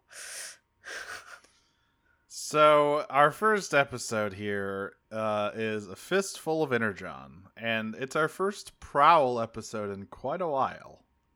so our first episode here uh, is a fistful of energon, and it's our first Prowl episode in quite a while,